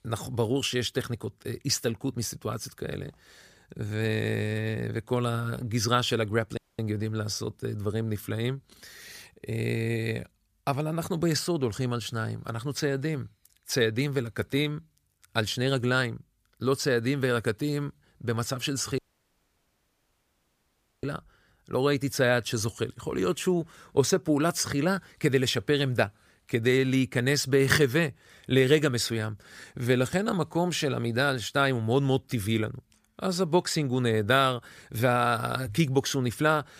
ברור שיש טכניקות, הסתלקות מסיטואציות כאלה. ו... וכל הגזרה של הגרפלינג יודעים לעשות דברים נפלאים. אבל אנחנו ביסוד הולכים על שניים. אנחנו ציידים. ציידים ולקטים על שני רגליים, לא ציידים ולקטים במצב של זחילה. לא ראיתי צייד שזוחל. יכול להיות שהוא עושה פעולת זחילה כדי לשפר עמדה, כדי להיכנס בחווה לרגע מסוים. ולכן המקום של עמידה על שתיים הוא מאוד מאוד טבעי לנו. אז הבוקסינג הוא נהדר, והקיקבוקס הוא נפלא,